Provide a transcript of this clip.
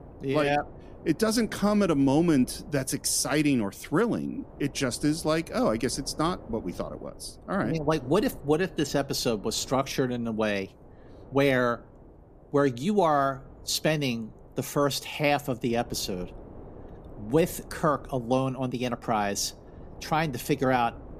Yeah. Like, it doesn't come at a moment that's exciting or thrilling. It just is like, oh, I guess it's not what we thought it was. All right. You know, like what if what if this episode was structured in a way where where you are spending the first half of the episode with Kirk alone on the Enterprise trying to figure out